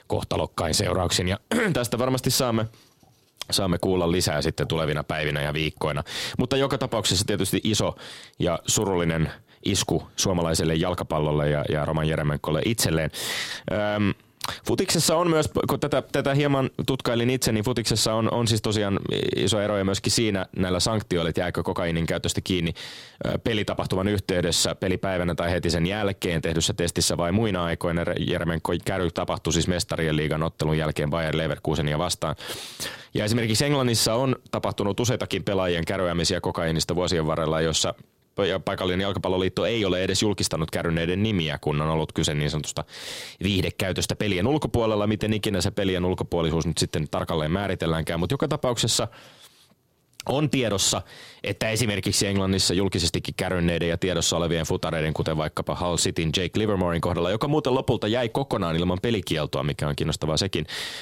kohtalokkain seurauksin. Ja tästä varmasti saamme Saamme kuulla lisää sitten tulevina päivinä ja viikkoina. Mutta joka tapauksessa tietysti iso ja surullinen isku suomalaiselle jalkapallolle ja, ja Roman Jeremenkolle itselleen. Öö, futiksessa on myös, kun tätä, tätä hieman tutkailin itse, niin futiksessa on, on siis tosiaan iso ero ja myöskin siinä näillä sanktioilla, että jääkö kokainin käytöstä kiinni pelitapahtuman yhteydessä, pelipäivänä tai heti sen jälkeen tehdyssä testissä vai muina aikoina. Järmenko Kärry tapahtui siis mestarien liigan ottelun jälkeen Bayer Leverkusenia vastaan. Ja esimerkiksi Englannissa on tapahtunut useitakin pelaajien käryämisiä kokainista vuosien varrella, jossa paikallinen jalkapalloliitto ei ole edes julkistanut käryneiden nimiä, kun on ollut kyse niin sanotusta viihdekäytöstä pelien ulkopuolella, miten ikinä se pelien ulkopuolisuus nyt sitten tarkalleen määritelläänkään. Mutta joka tapauksessa on tiedossa, että esimerkiksi Englannissa julkisestikin kärynneiden ja tiedossa olevien futareiden, kuten vaikkapa Hall Cityn Jake Livermorein kohdalla, joka muuten lopulta jäi kokonaan ilman pelikieltoa, mikä on kiinnostavaa sekin,